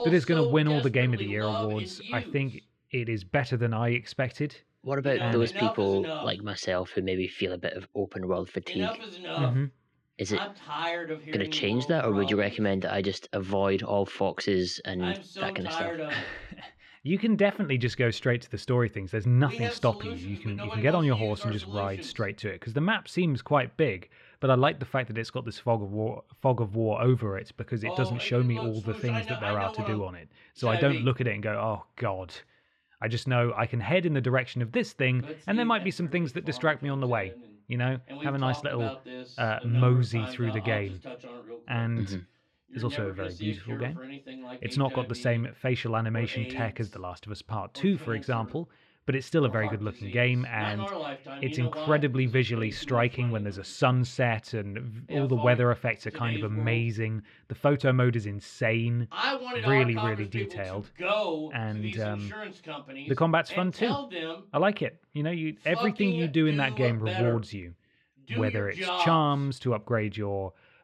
that is gonna win all the game of the year awards i think it is better than i expected what about and those people like myself who maybe feel a bit of open world fatigue mm-hmm. is it gonna change that or would you recommend that i just avoid all foxes and that kind of stuff You can definitely just go straight to the story things. There's nothing stopping you. You can, you can get on your horse and just ride straight to it. Because the map seems quite big, but I like the fact that it's got this fog of, war, fog of war over it because it doesn't show me all the things that there are to do on it. So I don't look at it and go, oh, God. I just know I can head in the direction of this thing, and there might be some things that distract me on the way. You know, have a nice little uh, mosey through the game. And mm-hmm. it's also a very beautiful game it's not got the same facial animation tech as the last of us part 2 for example but it's still a very good looking game and it's incredibly visually striking when there's a sunset and all the weather effects are kind of amazing the photo mode is insane really really detailed and um, the combat's fun too i like it you know you, everything you do in that game rewards you whether it's charms to upgrade your